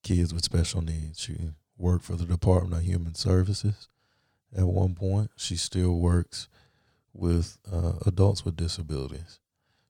kids with special needs. She worked for the Department of Human Services at one point. She still works with uh, adults with disabilities.